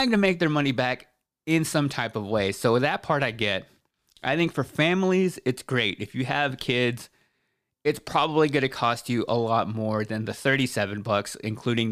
to make their money back in some type of way. So that part I get. I think for families it's great. If you have kids, it's probably going to cost you a lot more than the 37 bucks including